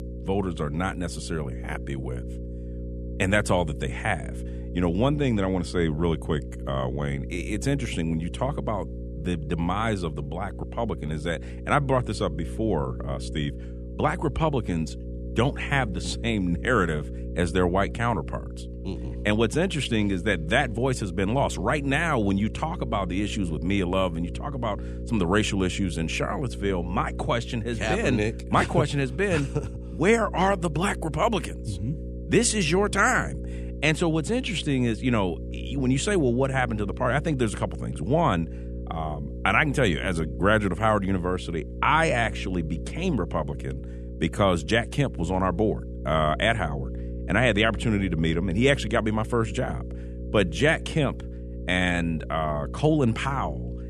voters are not necessarily happy with and that's all that they have. You know, one thing that I want to say really quick uh, Wayne, it's interesting when you talk about the demise of the Black Republican is that and I brought this up before uh, Steve, Black Republicans don't have the same narrative as their white counterparts. Mm-mm. And what's interesting is that that voice has been lost. Right now when you talk about the issues with Mia Love and you talk about some of the racial issues in Charlottesville, my question has Catholic been my question has been where are the Black Republicans? Mm-hmm. This is your time, and so what's interesting is you know when you say well what happened to the party I think there's a couple things one um, and I can tell you as a graduate of Howard University I actually became Republican because Jack Kemp was on our board uh, at Howard and I had the opportunity to meet him and he actually got me my first job but Jack Kemp and uh, Colin Powell